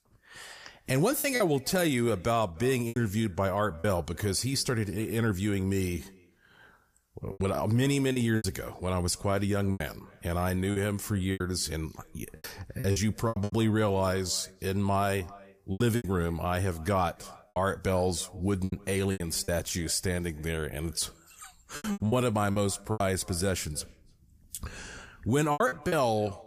And one thing I will tell you about being interviewed by Art Bell, because he started interviewing me when I, many, many years ago when I was quite a young man and I knew him for years. And as you probably realize in my living room, I have got Art Bell's wooden alien statue standing there, and it's one of my most prized possessions. When Art Bell